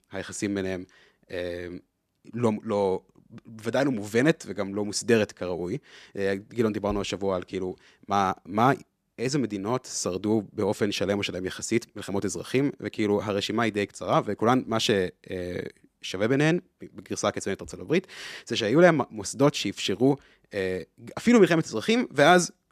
היחסים אליהם, אה, לא, לא, ודאי לא מובנת וגם לא מוסדרת כראוי. אה, גילון, דיברנו השבוע על כאילו, מה, מה, איזה מדינות שרדו באופן שלם או שלהם יחסית, מלחמות אזרחים, וכאילו הרשימה היא די קצרה, וכולן, מה ששווה ביניהן, בגרסה הקיצונית ארצות הברית, זה שהיו להם מוסדות שאפשרו, אה, אפילו מלחמת אזרחים, ואז